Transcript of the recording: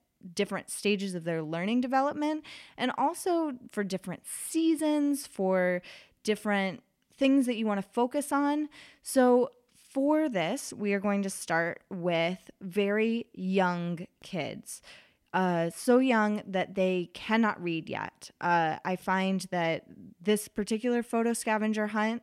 different stages of their learning development, and also for different seasons, for different things that you want to focus on. So, for this we are going to start with very young kids uh, so young that they cannot read yet uh, i find that this particular photo scavenger hunt